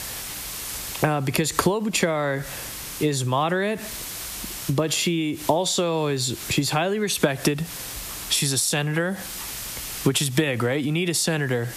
Uh, because Klobuchar is moderate but she also is, she's highly respected. She's a senator, which is big, right? You need a senator.